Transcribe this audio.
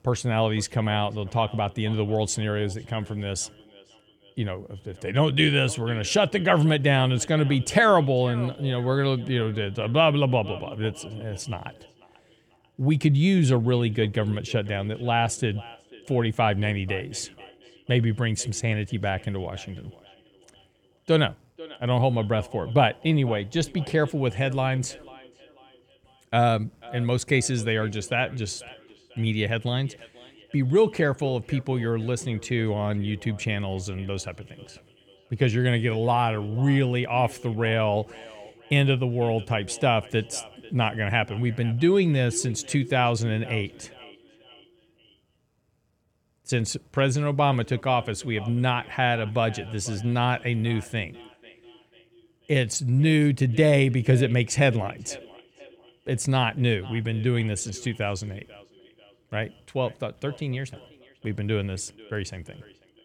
personalities come out. They'll talk about the end-of-the-world scenarios that come from this. You know, if, if they don't do this, we're going to shut the government down. It's going to be terrible, and, you know, we're going to, you know, blah, blah, blah, blah, blah. It's, it's not. We could use a really good government shutdown that lasted 45, 90 days. Maybe bring some sanity back into Washington. Don't know. I don't hold my breath for it. But anyway, just be careful with headlines. Um, in most cases they are just that, just media headlines. be real careful of people you're listening to on youtube channels and those type of things, because you're going to get a lot of really off-the-rail, end-of-the-world type stuff that's not going to happen. we've been doing this since 2008. since president obama took office, we have not had a budget. this is not a new thing. it's new today because it makes headlines. It's not new. We've been doing this since 2008, right? 12, 13 years now. We've been doing this very same thing.